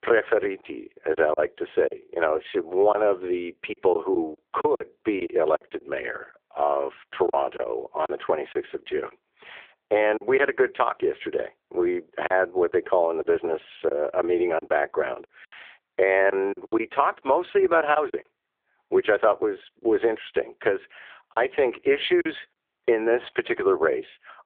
preferiti, as I like to say, you know, she, one of the people who could be elected mayor. Of Toronto on the 26th of June. And we had a good talk yesterday. We had what they call in the business uh, a meeting on background. And we talked mostly about housing, which I thought was, was interesting because I think issues in this particular race